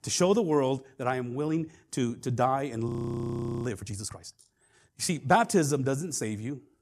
to show the world that I am willing to, to die and live for Jesus Christ. You see, baptism doesn't save you,